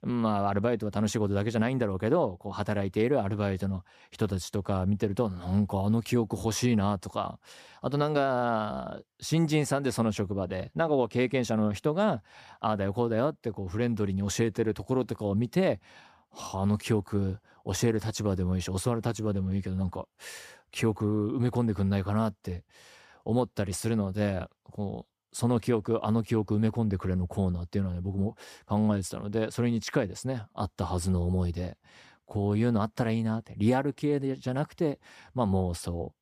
まあ、アルバイトは楽しいことだけじゃないんだろうけど、こう、働いているアルバイトの人たちとか見てると、なんかあの記憶欲しいなとか、あとなんか、新人さんでその職場で、なんかこう、経験者の人が、ああだよこうだよって、こう、フレンドリーに教えてるところとかを見て、あの記憶、教える立場でもいいし、教わる立場でもいいけど、なんか、記憶埋め込んでくんないかなって思ったりするので、こう、その記憶、あの記憶埋め込んでくれのコーナーっていうのはね、僕も考えてたので、それに近いですね。あったはずの思いで、こういうのあったらいいなって、リアル系でじゃなくて、まあ妄想